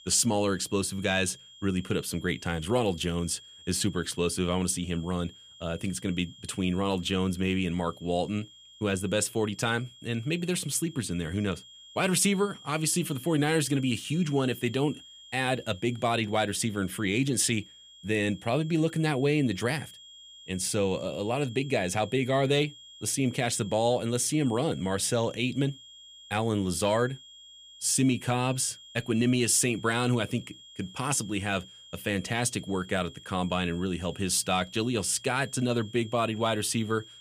the smaller explosive guys really put up some great times. ronald jones is super explosive. i want to see him run. Uh, I think it's going to be between Ronald Jones, maybe, and Mark Walton, who has the best 40 time. And maybe there's some sleepers in there. Who knows? Wide receiver, obviously for the 49ers is going to be a huge one. If they don't add a big-bodied wide receiver in free agency, then probably be looking that way in the draft. And so uh, a lot of the big guys, how big are they? Let's see him catch the ball and let's see him run. Marcel Aitman, Alan Lazard, Simi Cobbs equanimous Saint Brown, who I think could possibly have a fantastic workout at the combine and really help his stock. Jaleel Scott's another big-bodied wide receiver